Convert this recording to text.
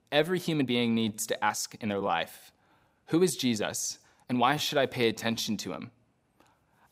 every human being needs to ask in their life. Who is Jesus and why should I pay attention to him?